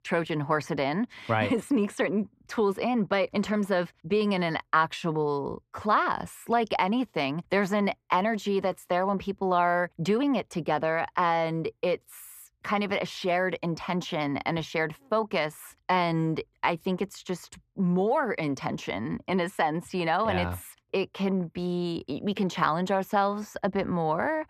Trojan horse it in. Right. Sneak certain... Tools in, but in terms of being in an actual class, like anything, there's an energy that's there when people are doing it together. And it's kind of a shared intention and a shared focus. And I think it's just more intention in a sense, you know, and it's, it can be, we can challenge ourselves a bit more.